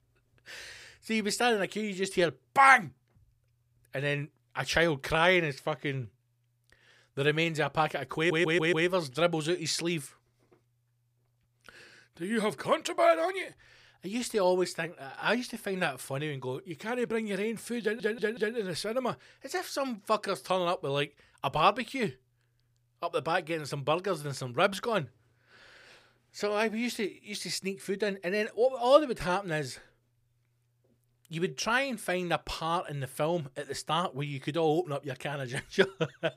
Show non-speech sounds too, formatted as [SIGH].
[LAUGHS] so you'd be standing in a queue, you just hear Bang! And then a child crying is fucking the remains of a packet of quavers dribbles out his sleeve. Do you have contraband on you? I used to always think that, I used to find that funny and go, you can't bring your own food into the cinema. It's if some fucker's turning up with like a barbecue. Up the back, getting some burgers and some ribs going. So I used to used to sneak food in, and then all that would happen is you would try and find a part in the film at the start where you could all open up your can of ginger